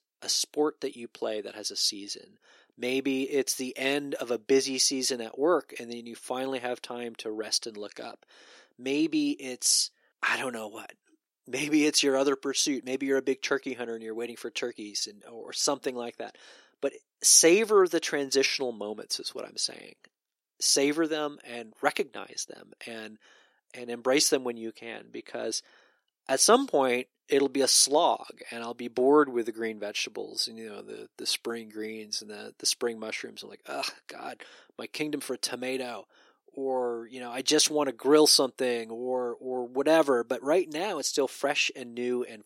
a sport that you play that has a season. Maybe it's the end of a busy season at work, and then you finally have time to rest and look up. Maybe it's, I don't know what maybe it's your other pursuit maybe you're a big turkey hunter and you're waiting for turkeys and or something like that but savor the transitional moments is what i'm saying savor them and recognize them and and embrace them when you can because at some point it'll be a slog and i'll be bored with the green vegetables and you know the, the spring greens and the, the spring mushrooms i'm like oh god my kingdom for tomato or you know i just want to grill something or or whatever but right now it's still fresh and new and